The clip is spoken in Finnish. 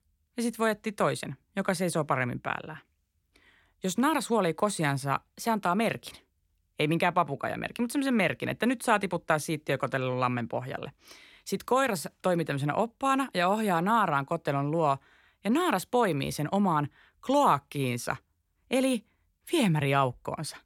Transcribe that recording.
Ja sitten voi jättää toisen, joka seisoo paremmin päällään. Jos naaras huolee kosiansa, se antaa merkin. Ei minkään papukaja merkin, mutta semmoisen merkin, että nyt saa tiputtaa siittiökotelon lammen pohjalle. Sitten koiras toimii tämmöisenä oppaana ja ohjaa naaraan kotelon luo. Ja naaras poimii sen omaan kloakkiinsa eli viemäri aukkoonsa